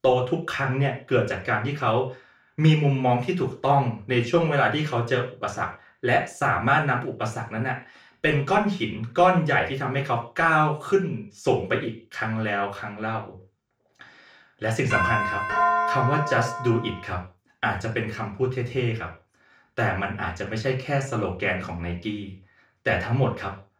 โตทุกครั้งเนี่ยเกิดจากการที่เขามีมุมมองที่ถูกต้องในช่วงเวลาที่เขาเจออุปสรรคและสามารถนําอุปสรรคนั้น,นะเป็นก้อนหินก้อนใหญ่ที่ทําให้เขาก้าวขึ้นสูงไปอีกครั้งแล้วครั้งเล่าและสิ่งสําคัญครับคําว่า just do it ครับอาจจะเป็นคําพูดเท่ๆครับแต่มันอาจจะไม่ใช่แค่สโลแกนของไนกีแต่ทั้งหมดครับ